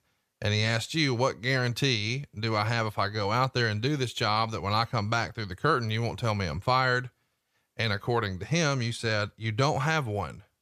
And he asked you, what guarantee do I have if I go out there and do this job that when I come back through the curtain, you won't tell me I'm fired? And according to him, you said, you don't have one.